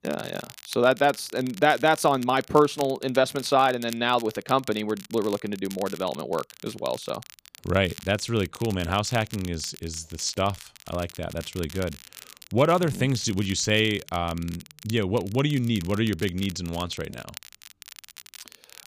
Yeah, yeah. So that that's and that that's on my personal investment side. And then now with the company, we're, we're looking to do more development work as well. So Right. That's really cool, man. House hacking is is the stuff. I like that. That's really good. What other things would you say um yeah you know, what, what do you need? what are your big needs and wants right now?